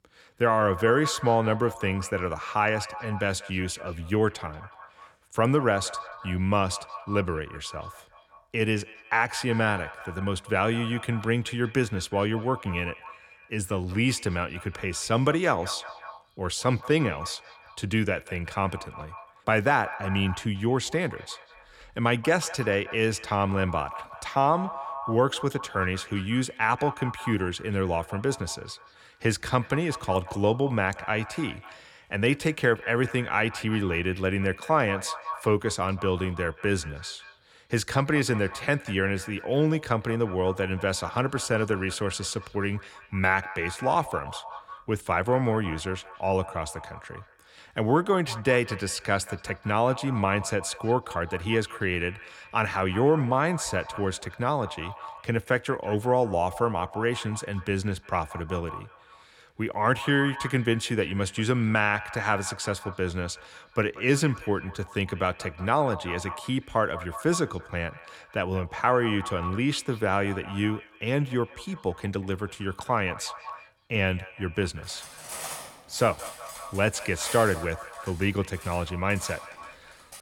There are a very small number of things that are the highest and best use of your time. From the rest, you must liberate yourself. It is axiomatic that the most value you can bring to your business while you're working in it is the least amount you could pay somebody else or something else to do that thing competently. By that, I mean to your standards. And my guest today is Tom Lambot. Tom works with attorneys who use Apple computers in their law firm businesses. His company is called Global Mac IT, and they take care of everything IT related, letting their clients focus on building their business. His company is in their 10th year and is the only company in the world that invests 100% of their resources supporting Mac based law firms with five or more users all across the country. And we're going today to discuss the technology mindset scorecard that he has created on how your mindset towards technology can affect your overall law firm operations and business profitability. We aren't here to convince you that you must use a Mac to have a successful business, but it is important to think about technology as a key part of your physical plant that will empower you to unleash the value that you and your people can deliver to your clients and your business. So, Let's get started with the legal technology mindset.